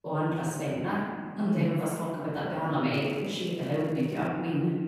och andra svängnar. Att mm. Även fast folk har beta- behandla mig skit eller utnyttja min